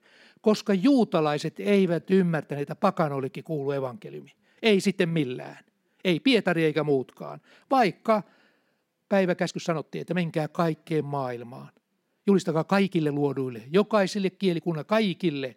koska juutalaiset eivät ymmärtäneet, että pakan olikin kuuluu evankeliumi. Ei sitten millään. Ei Pietari eikä muutkaan. Vaikka päiväkäskys sanottiin, että menkää kaikkeen maailmaan. Julistakaa kaikille luoduille, jokaiselle kielikunnan, kaikille